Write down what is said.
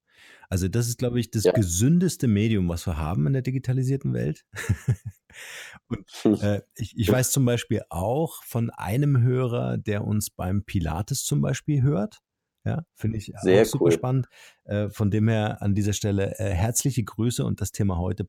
Also, das ist, glaube ich, das ja. gesündeste Medium, was wir haben in der digitalisierten Welt. Und äh, ich, ich weiß zum Beispiel auch von einem Hörer, der uns beim Pilates zum Beispiel hört. Ja, finde ich sehr auch super cool. spannend. Äh, von dem her an dieser Stelle äh, herzliche Grüße und das Thema heute